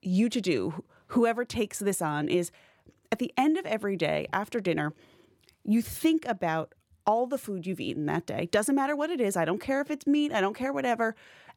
you to do, whoever takes this on is at the end of every day after dinner, you think about all the food you've eaten that day. Doesn't matter what it is, I don't care if it's meat, I don't care whatever,